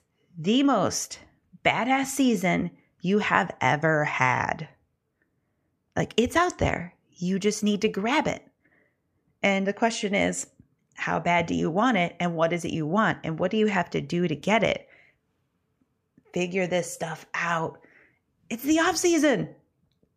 the most badass season you have ever had. Like it's out there. You just need to grab it. And the question is, how bad do you want it? And what is it you want? And what do you have to do to get it? Figure this stuff out. It's the off season.